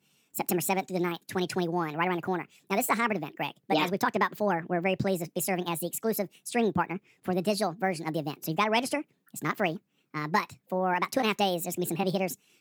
September 7th through the 9th, 2021, right around the corner. Now, this is a hybrid event, Greg, but yeah. as we've talked about before, we're very pleased to be serving as the exclusive streaming partner for the digital version of the event. So you've got to register, it's not free. Uh, but for about two and a half days, there's going to be some heavy hitters uh,